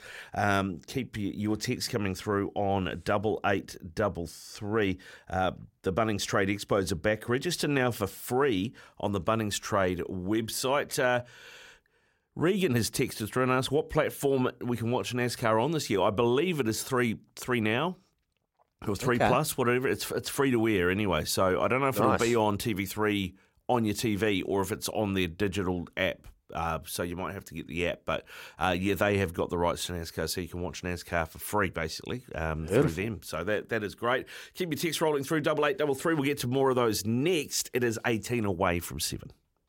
Um, keep your text coming through on 8883. Uh, the Bunnings Trade Expos are back. Register now for free on the Bunnings Trade website. Uh, Regan has texted through and asked, what platform we can watch NASCAR on this year? I believe it is 3, three now or 3 okay. plus, whatever. It's, it's free to wear anyway. So I don't know if nice. it will be on TV3. On your TV, or if it's on their digital app, uh, so you might have to get the app. But uh, yeah, they have got the rights to NASCAR, so you can watch NASCAR for free basically for um, yep. them. So that that is great. Keep your texts rolling through double eight double three. We'll get to more of those next. It is eighteen away from seven.